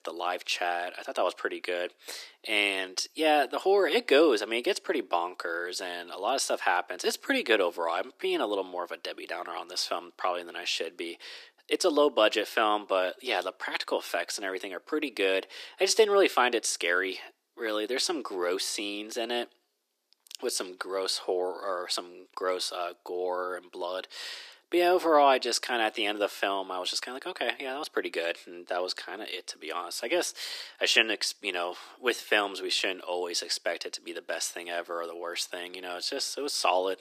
the live chat i thought that was pretty good and, yeah, the horror it goes I mean it gets pretty bonkers, and a lot of stuff happens. It's pretty good overall. I'm being a little more of a debbie downer on this film probably than I should be. It's a low budget film, but yeah, the practical effects and everything are pretty good. I just didn't really find it scary, really. There's some gross scenes in it with some gross horror or some gross uh gore and blood. But yeah, overall, I just kind of at the end of the film, I was just kind of like, okay, yeah, that was pretty good, and that was kind of it to be honest. I guess I shouldn't, ex- you know, with films, we shouldn't always expect it to be the best thing ever or the worst thing, you know. It's just it was solid,